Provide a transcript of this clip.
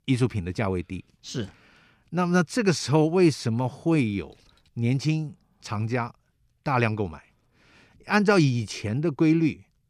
艺术品的价位低。是，那么，那这个时候为什么会有年轻藏家大量购买？按照以前的规律